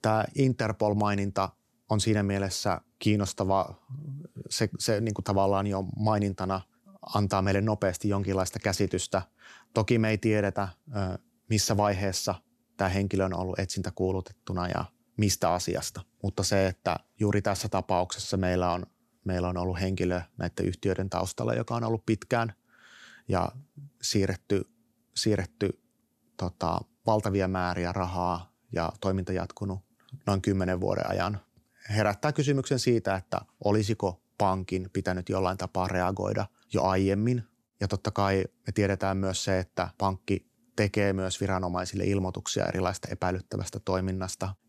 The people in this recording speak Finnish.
Tämä Interpol-maininta on siinä mielessä kiinnostava, se, se niin kuin tavallaan jo mainintana, Antaa meille nopeasti jonkinlaista käsitystä. Toki me ei tiedetä, missä vaiheessa tämä henkilö on ollut etsintäkuulutettuna ja mistä asiasta. Mutta se, että juuri tässä tapauksessa meillä on, meillä on ollut henkilö näiden yhtiöiden taustalla, joka on ollut pitkään ja siirretty, siirretty tota, valtavia määriä rahaa ja toiminta jatkunut noin kymmenen vuoden ajan, herättää kysymyksen siitä, että olisiko pankin pitänyt jollain tapaa reagoida – jo aiemmin. Ja totta kai me tiedetään myös se, että pankki tekee myös viranomaisille ilmoituksia erilaista epäilyttävästä toiminnasta,